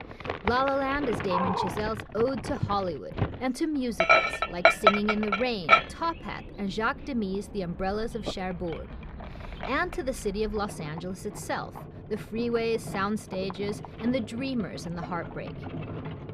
La, La Land is Damon Chazelle's ode to Hollywood and to musicals like Singing in the Rain, Top Hat, and Jacques Demy's The Umbrellas of Cherbourg, and to the city of Los Angeles itself, the freeways, sound stages, and the dreamers in The Heartbreak.